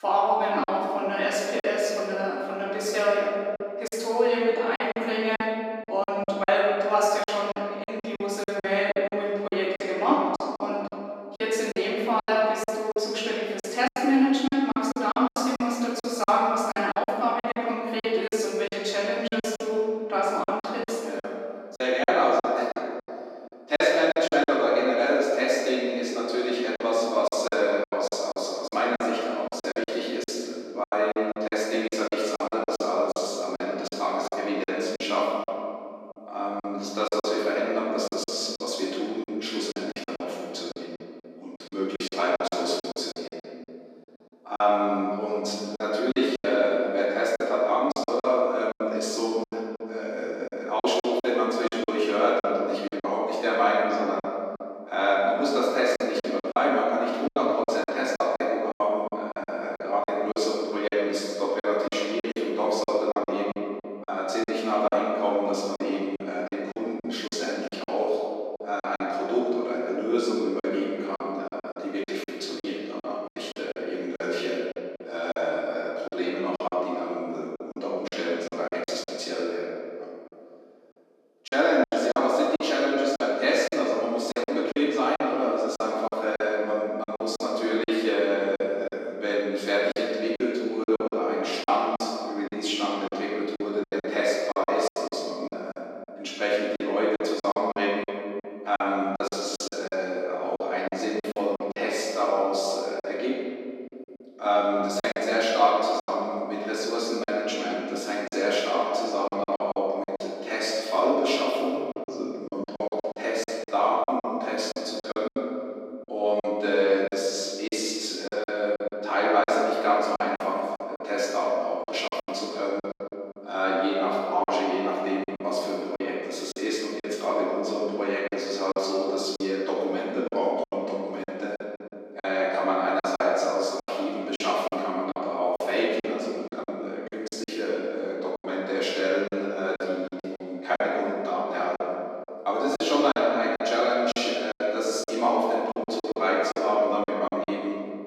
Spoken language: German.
auch von der SPS, von der von der bisherigen ja. Historie mit einbringen und weil du hast ja schon endlose Mailrooming-Projekte gemacht und Jetzt in dem Fall bist du zuständig fürs Testmanagement. Magst du da ein bisschen was dazu sagen, was deine Aufgabe hier konkret ist und welche Challenges du da so antriffst? Ja, ja. sehr gerne. Also Testmanagement oder generell das Testing ist natürlich etwas, was äh, aus, aus, aus meiner Sicht heraus sehr wichtig ist, weil Testing ist ja nichts anderes als am Ende des Tages Evidenzen schaffen, ähm, dass das, was wir verändern, dass das, was wir tun, schlussendlich dann auch funktioniert. Und möglichst reibungslos funktioniert. Ähm, und natürlich, äh, wer testet, hat Angst, oder? Ähm, ist so ein äh, Ausspruch, den man zwischendurch hört. Und, und ich bin überhaupt nicht der Meinung, sondern äh, man muss das Testen nicht übertreiben. Man kann nicht 100% Testabdeckung haben. Äh, gerade in größeren Projekten ist das doch relativ schwierig. Und doch sollte man eben äh, ziemlich nah dahin kommen, dass man eben äh, dem Kunden schlussendlich auch. Ein Produkt oder eine Lösung übergeben kann, die wirklich funktioniert und nicht irgendwelche Probleme noch hat, die dann unter Umständen sogar existenziell werden. Challenges. Ja, was sind die Challenges beim Testen? Also, man muss sehr unbequem sein. Es ist einfach, man, man muss natürlich, wenn fertig entwickelt wurde oder ein Stand, Release-Stand entwickelt wurde, der testbar ist, muss man entsprechend die Leute zusammenbringen. Ähm, dass es äh, auch einen sinnvollen Test daraus äh, ergibt. Ähm, das hängt sehr stark zusammen mit Ressourcenmanagement, das hängt sehr stark zusammen aber auch mit Testfallbeschaffung. Also man braucht Testdaten, um testen zu können. Und äh, das ist äh, teilweise nicht ganz so einfach, Testdaten auch beschaffen zu können. Je nach Branche, je nachdem, was für ein Projekt es ist. Und jetzt gerade in unserem Projekt ist es halt so, dass wir Dokumente brauchen und Dokumente äh, kann man einerseits aus Archiven beschaffen, kann man aber auch faken. Also man kann äh, künstliche äh, Dokumente erstellen, äh, die, die keine Kundendaten erhalten. Aber das ist schon ein, eine Challenge, äh, das immer auf den Punkt so bereit zu haben, damit man eben.